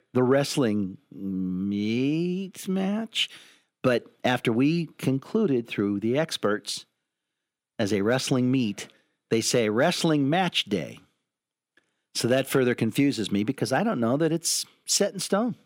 the wrestling meet match, but after we concluded through the experts as a wrestling meet, they say wrestling match day. So that further confuses me because I don't know that it's set in stone.